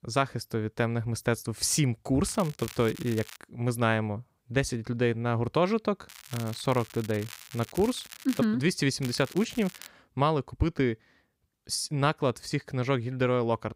захисту від темних мистецтв, всім курсам. Тобто, як ми знаємо, 10 людей на гуртожиток, 40 людей на курс, uh-huh. тобто 280 учнів мали купити наклад всіх книжок гільдероя